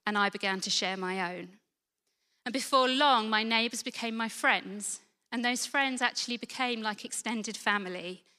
and I began to share my own. And before long, my neighbours became my friends, and those friends actually became like extended family.